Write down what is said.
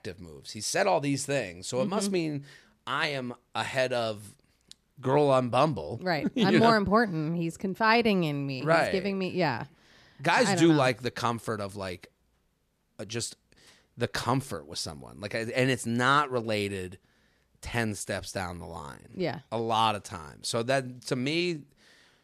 moves he said all these things so it mm-hmm. must mean I am ahead of girl on Bumble. Right. I'm know? more important. He's confiding in me. Right. He's giving me, yeah. Guys I do like the comfort of like uh, just the comfort with someone. Like and it's not related 10 steps down the line. Yeah. A lot of times. So that to me